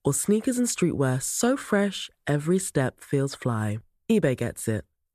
or sneakers and streetwear so fresh every step feels fly. eBay gets it.